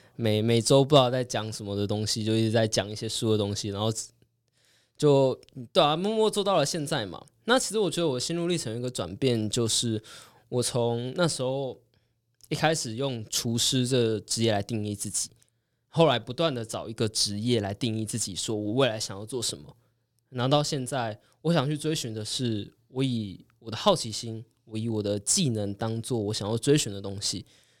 每每周不知道在讲什么的东西，就一直在讲一些书的东西，然后。就对啊，默默做到了现在嘛。那其实我觉得我的心路历程有一个转变，就是我从那时候一开始用厨师这个职业来定义自己，后来不断的找一个职业来定义自己，说我未来想要做什么。然后到现在，我想去追寻的是，我以我的好奇心，我以我的技能当做我想要追寻的东西